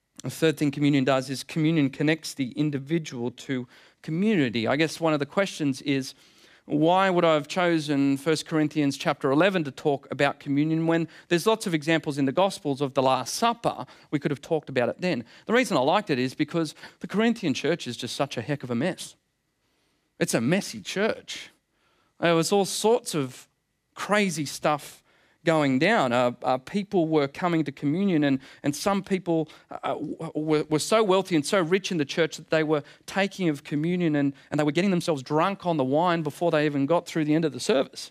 third thing communion does is communion connects the individual to community. i guess one of the questions is, why would i have chosen 1 corinthians chapter 11 to talk about communion when there's lots of examples in the gospels of the last supper? we could have talked about it then. the reason i liked it is because the corinthian church is just such a heck of a mess. it's a messy church there was all sorts of crazy stuff going down. Uh, uh, people were coming to communion, and, and some people uh, were, were so wealthy and so rich in the church that they were taking of communion, and, and they were getting themselves drunk on the wine before they even got through the end of the service.